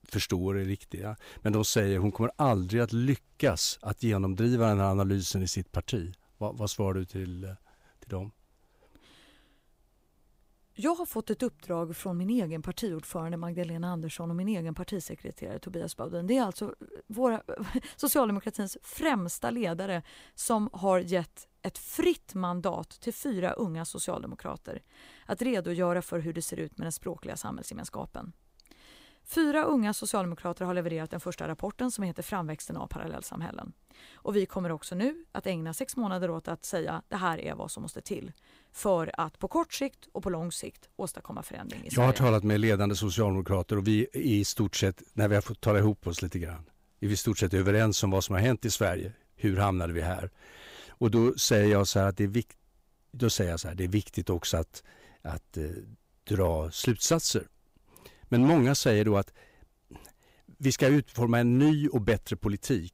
förstår är riktiga. Men de säger att hon kommer aldrig att lyckas att genomdriva den här analysen i sitt parti. Vad, vad svarar du till, till dem? Jag har fått ett uppdrag från min egen partiordförande Magdalena Andersson och min egen partisekreterare Tobias Baudin. Det är alltså våra, socialdemokratins främsta ledare som har gett ett fritt mandat till fyra unga socialdemokrater att redogöra för hur det ser ut med den språkliga samhällsgemenskapen. Fyra unga socialdemokrater har levererat den första rapporten som heter Framväxten av parallellsamhällen. Och vi kommer också nu att ägna sex månader åt att säga att det här är vad som måste till för att på kort sikt och på lång sikt åstadkomma förändring i Sverige. Jag har talat med ledande socialdemokrater och vi är i stort sett, när vi har fått tala ihop oss lite grann, är vi i stort sett överens om vad som har hänt i Sverige. Hur hamnade vi här? Då säger jag så här, det är viktigt också att, att eh, dra slutsatser men många säger då att vi ska utforma en ny och bättre